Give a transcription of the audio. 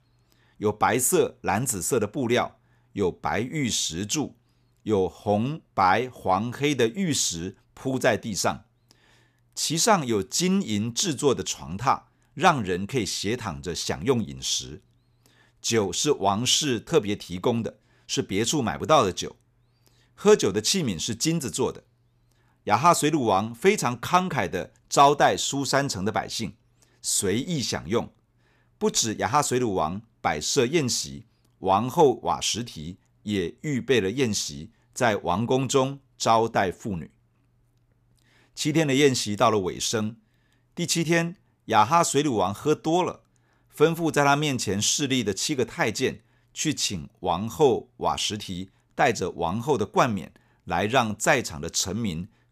，有白色、蓝紫色的布料，有白玉石柱，有红、白、黄、黑的玉石铺在地上，其上有金银制作的床榻，让人可以斜躺着享用饮食。酒是王室特别提供的，是别处买不到的酒。喝酒的器皿是金子做的。亚哈随鲁王非常慷慨地招待苏三城的百姓。随意享用，不止雅哈水鲁王摆设宴席，王后瓦什提也预备了宴席，在王宫中招待妇女。七天的宴席到了尾声，第七天，雅哈水鲁王喝多了，吩咐在他面前侍立的七个太监去请王后瓦什提带着王后的冠冕来，让在场的臣民